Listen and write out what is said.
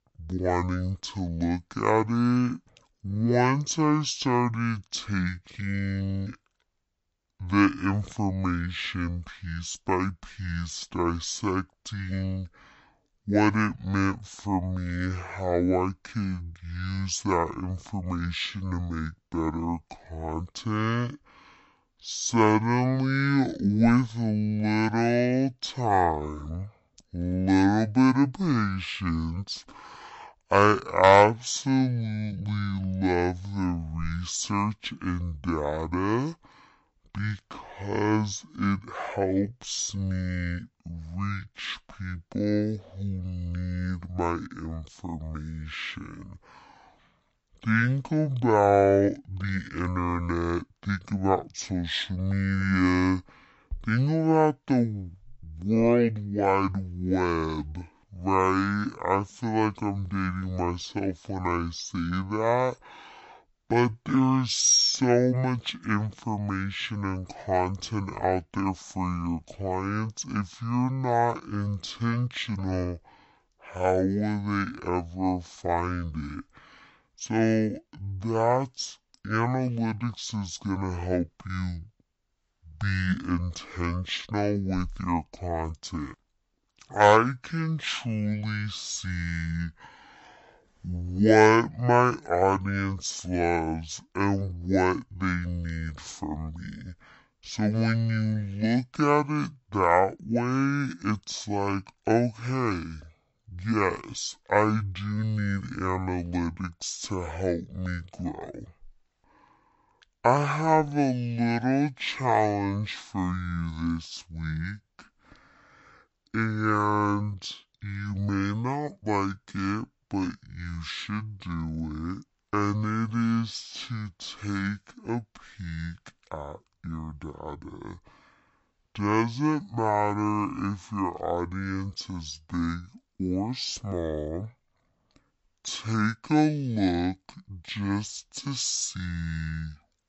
wanting to look at it, once I started taking the information piece by piece, dissecting what it meant for me, how I could use that information to make better content. Suddenly, with a little time, a little bit of patience, I absolutely love the research and data because it helps me reach people who need my information. Think about the internet, think about social media, think about the world wide web, right? I feel like I'm dating myself when I say that, but there is so much information and content out there for your clients. If you're not intentional, how will they ever find it? So, that's analytics is gonna help you be intentional with your content. I can truly see. What my audience loves and what they need from me. So, when you look at it that way, it's like, okay, yes, I do need analytics to help me grow. I have a little challenge for you this week, and you may not like it, but you should do it. And it is to take a peek at your data. Doesn't matter if your audience is big or small, take a look just to see